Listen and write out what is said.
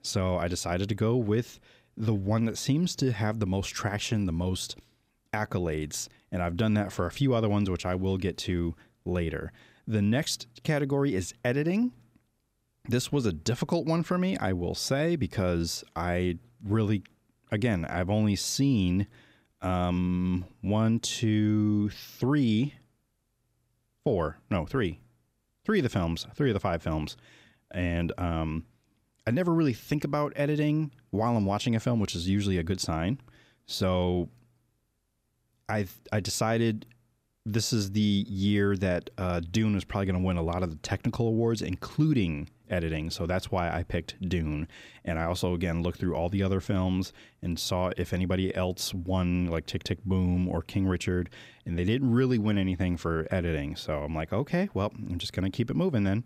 So I decided to go with the one that seems to have the most traction, the most accolades, and I've done that for a few other ones, which I will get to later. The next category is editing. This was a difficult one for me, I will say, because I really, again, I've only seen um, one, two, three, four, no, three, three of the films, three of the five films. And um, I never really think about editing while I'm watching a film, which is usually a good sign. So I've, I decided. This is the year that uh, Dune was probably going to win a lot of the technical awards, including editing. So that's why I picked Dune. And I also, again, looked through all the other films and saw if anybody else won, like Tick Tick Boom or King Richard. And they didn't really win anything for editing. So I'm like, okay, well, I'm just going to keep it moving then.